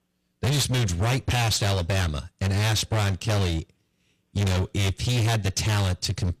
they just moved right past Alabama and asked Brian Kelly, you know, if he had the talent to